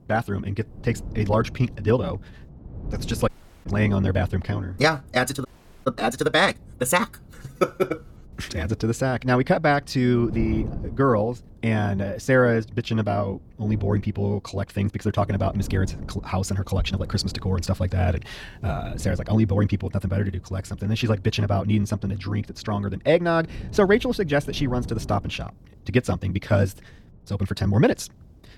bathroom and get takes a large pink dildo that's just like laying on their bathroom counter. Yeah, adds it to the adds it to the bag, the sack. adds it to the sack. Now we cut back to the girls. And Sarah is bitching about only boring people collect things because they're talking about Miss Garrett's house and her collection of like Christmas decor and stuff like that. And uh, Sarah's like, only boring people with nothing better to do collect something. And then she's like bitching about needing something to drink that's stronger than eggnog. So Rachel suggests that she runs to the stop and shop to get something because it's open for 10 more minutes.